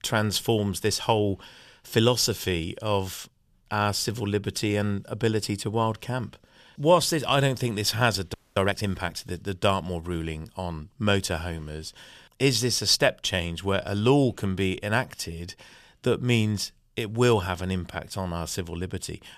transforms this whole philosophy of our civil liberty and ability to wild camp. Whilst this, I don't think this has a direct impact. That the Dartmoor ruling on motor homers is this a step change where a law can be enacted that means. It will have an impact on our civil liberty.